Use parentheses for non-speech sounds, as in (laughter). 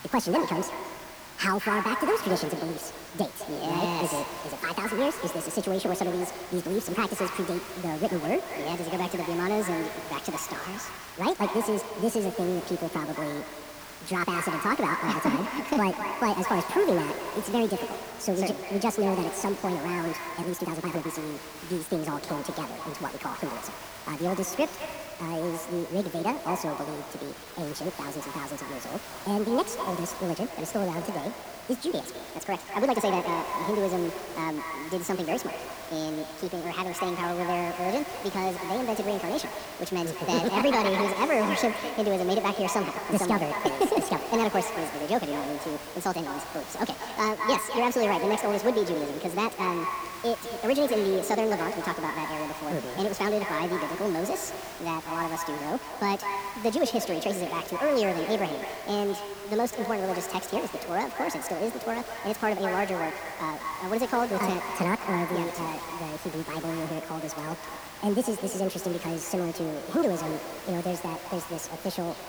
The question then becomes how far back do those traditions and beliefs date? Yes. Right? Is it, is it five thousand years? Is this a situation where some of these these beliefs and practices predate the written word? Yeah. Does it go back to the Vyamanas and back to the stars? right like this is this is a thing that people probably drop acid and talk about all the time (laughs) but but as far as proving that it's very difficult so we, ju- we just know that at some point around at least 2500 bce these things all came together into what we call hinduism uh, the oldest script uh, is the Rig Veda also believed to be ancient, thousands and thousands of years old? And the next oldest religion that is still around today is Judaism. That's correct. I would like to say that uh, Hinduism um, did something very smart. In keeping or having staying power with their religion, because they invented reincarnation, which meant (laughs) that everybody who's ever worshipped Hinduism made it back here somehow. Discovered, some please (laughs) discovered, and that of course is is a joke. I do not mean to insult anyone's beliefs. Okay, uh, yes, you're absolutely right. The next oldest would be Judaism because that. Um, it originates in the southern Levant. We talked about that area before, mm-hmm. and it was founded by the biblical Moses, that a lot of us do know. But the Jewish history traces it back to earlier than Abraham, and the most important religious text here was the Torah, of course, and still is the Torah, and it's part of a larger work. Uh, uh, what is it called? The ta- uh, Tanakh or the yeah, the Hebrew Bible? You'll hear it called as well. And this is this is interesting because, similar to Hinduism, you know, there's that there's this official